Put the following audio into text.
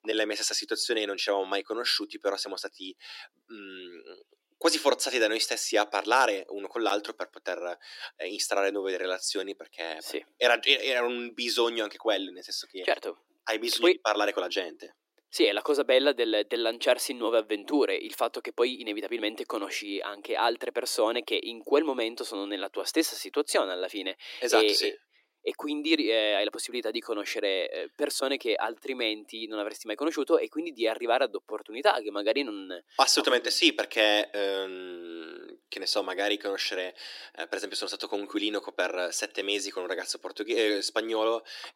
nella mia stessa situazione e non ci avevamo mai conosciuti però siamo stati mh, quasi forzati da noi stessi a parlare uno con l'altro per poter eh, installare nuove relazioni perché sì. per... era, era un bisogno anche quello nel senso che certo. hai bisogno Qui... di parlare con la gente. Sì, è la cosa bella del, del lanciarsi in nuove avventure, il fatto che poi inevitabilmente conosci anche altre persone che in quel momento sono nella tua stessa situazione alla fine. Esatto, e, sì. E... E quindi eh, hai la possibilità di conoscere eh, persone che altrimenti non avresti mai conosciuto. E quindi di arrivare ad opportunità che magari non. Assolutamente ho... sì. Perché um, che ne so, magari conoscere eh, per esempio, sono stato con Quilinoco per sette mesi con un ragazzo portog... eh, spagnolo